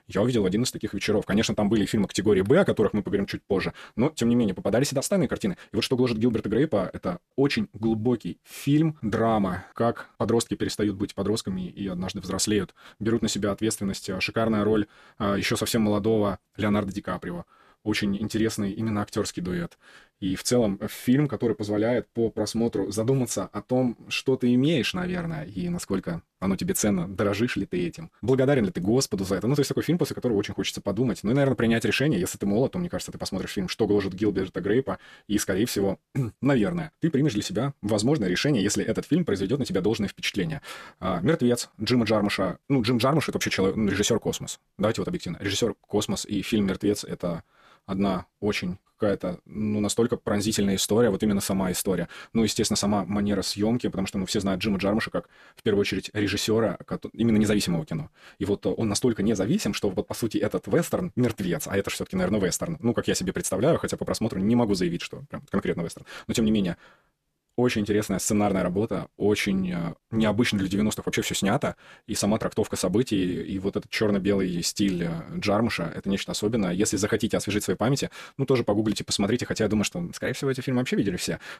я увидел в один из таких вечеров. Конечно, там были и фильмы категории «Б», о которых мы поговорим чуть позже. Но, тем не менее, попадались и достойные картины. И вот что гложет Гилберта Грейпа, это очень глубокий фильм, драма, как... Подростки перестают быть подростками и однажды взрослеют, берут на себя ответственность. Шикарная роль а, еще совсем молодого Леонардо Ди Каприо, очень интересный именно актерский дуэт. И в целом фильм, который позволяет по просмотру задуматься о том, что ты имеешь, наверное, и насколько оно тебе ценно, дорожишь ли ты этим. Благодарен ли ты Господу за это? Ну, то есть такой фильм, после которого очень хочется подумать. Ну и, наверное, принять решение. Если ты молод, то, мне кажется, ты посмотришь фильм «Что гложет Гилберта Грейпа» и, скорее всего, Наверное, ты примешь для себя возможное решение, если этот фильм произведет на тебя должное впечатление. Мертвец Джима Джармуша. Ну, Джим Джармуш это вообще человек, ну, режиссер Космос. Давайте вот объективно. Режиссер Космос и фильм Мертвец это одна очень какая-то ну, настолько пронзительная история, вот именно сама история. Ну, естественно, сама манера съемки, потому что ну, все знают Джима Джармаша как, в первую очередь, режиссера именно независимого кино. И вот он настолько независим, что вот по сути этот вестерн мертвец, а это же все-таки, наверное, вестерн. Ну, как я себе представляю, хотя по просмотру не могу заявить, что прям конкретно вестерн. Но тем не менее, очень интересная сценарная работа, очень необычно для 90-х вообще все снято, и сама трактовка событий, и вот этот черно-белый стиль Джармуша, это нечто особенное. Если захотите освежить свои памяти, ну тоже погуглите, посмотрите, хотя я думаю, что, скорее всего, эти фильмы вообще видели все.